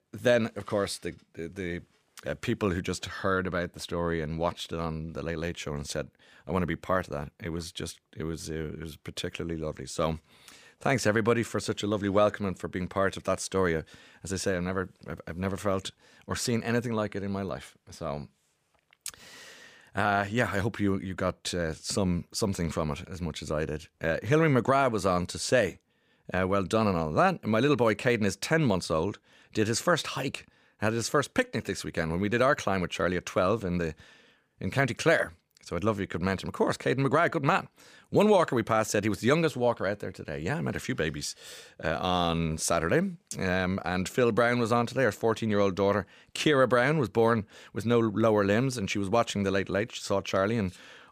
then, of course, the... the, the uh, people who just heard about the story and watched it on the Late Late Show and said, "I want to be part of that." It was just, it was, it was particularly lovely. So, thanks everybody for such a lovely welcome and for being part of that story. As I say, I've never, I've never felt or seen anything like it in my life. So, uh, yeah, I hope you you got uh, some something from it as much as I did. Uh, Hilary McGrath was on to say, uh, "Well done and all that." And my little boy Caden is ten months old. Did his first hike. Had his first picnic this weekend when we did our climb with Charlie at 12 in, the, in County Clare. So I'd love if you could mention him. Of course, Caden McGrath, good man. One walker we passed said he was the youngest walker out there today. Yeah, I met a few babies uh, on Saturday. Um, and Phil Brown was on today, our 14 year old daughter. Kira Brown was born with no lower limbs and she was watching the late light. She saw Charlie and